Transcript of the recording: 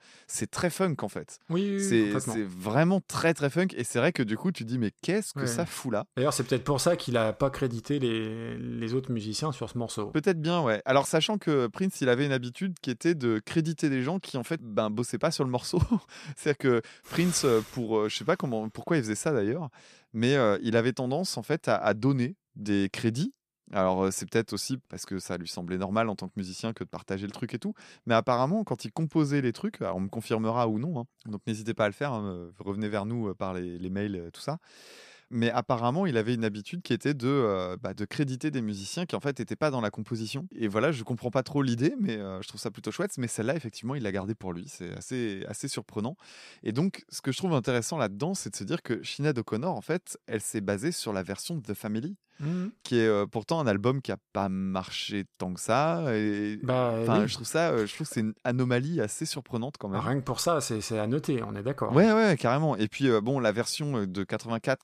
c'est très funk en fait oui c'est, oui, oui, c'est vraiment très très funk et c'est vrai que du coup tu dis mais qu'est-ce ouais. que ça fout Là. D'ailleurs, c'est peut-être pour ça qu'il a pas crédité les, les autres musiciens sur ce morceau. Peut-être bien, ouais. Alors, sachant que Prince, il avait une habitude qui était de créditer des gens qui, en fait, ben, bossaient pas sur le morceau. C'est-à-dire que Prince, pour, je sais pas comment, pourquoi il faisait ça d'ailleurs, mais euh, il avait tendance, en fait, à, à donner des crédits. Alors, c'est peut-être aussi parce que ça lui semblait normal en tant que musicien que de partager le truc et tout. Mais apparemment, quand il composait les trucs, alors on me confirmera ou non. Hein, donc, n'hésitez pas à le faire. Hein, revenez vers nous par les, les mails, tout ça. Mais apparemment, il avait une habitude qui était de, euh, bah, de créditer des musiciens qui, en fait, n'étaient pas dans la composition. Et voilà, je ne comprends pas trop l'idée, mais euh, je trouve ça plutôt chouette. Mais celle-là, effectivement, il l'a gardée pour lui. C'est assez, assez surprenant. Et donc, ce que je trouve intéressant là-dedans, c'est de se dire que Shina O'Connor, en fait, elle s'est basée sur la version de The Family, mm-hmm. qui est euh, pourtant un album qui n'a pas marché tant que ça. Et... Bah, et je trouve ça, je trouve que c'est une anomalie assez surprenante quand même. Alors rien que pour ça, c'est, c'est à noter, on est d'accord. Oui, ouais carrément. Et puis, euh, bon, la version de